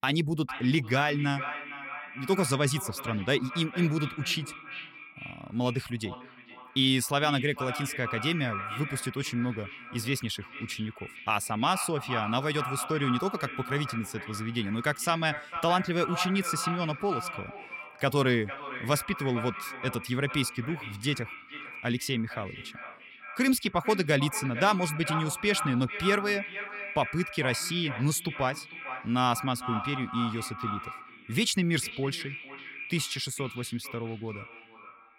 они будут легально не только завозиться в страну, да, им, им будут учить молодых людей. И славяно-греко-латинская академия выпустит очень много известнейших учеников. А сама Софья, она войдет в историю не только как покровительница этого заведения, но и как самая талантливая ученица Семена Полоцкого, который воспитывал вот этот европейский дух в детях Алексея Михайловича. Крымские походы Голицына, да, может быть, и неуспешные, но первые попытки России наступать на Османскую империю и ее сателлитов. Вечный мир с Польшей 1682 года.